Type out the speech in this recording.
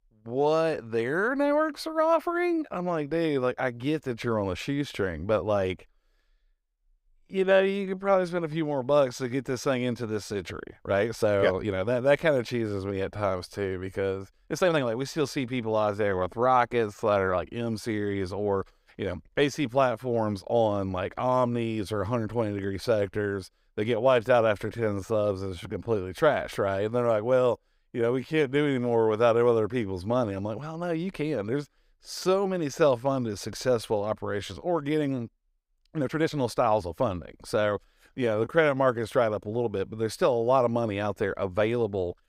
what their networks are offering. I'm like, dude, like, I get that you're on a shoestring. But, like, you know, you could probably spend a few more bucks to get this thing into this century, right? So, yeah. you know, that that kind of cheeses me at times, too. Because it's the same thing. Like, we still see people out there with rockets that are, like, M-series or... You Know AC platforms on like Omnis or 120 degree sectors that get wiped out after 10 subs, and it's completely trash, right? And they're like, Well, you know, we can't do anymore without any other people's money. I'm like, Well, no, you can. There's so many self funded successful operations or getting, you know, traditional styles of funding. So, you know, the credit market's dried up a little bit, but there's still a lot of money out there available.